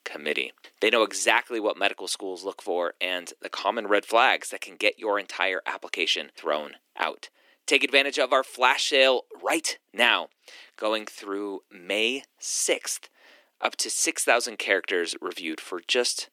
committee. They know exactly what medical schools look for and the common red flags that can get your entire application thrown out. Take advantage of our flash sale right now, going through May 6th, up to 6,000 characters reviewed for just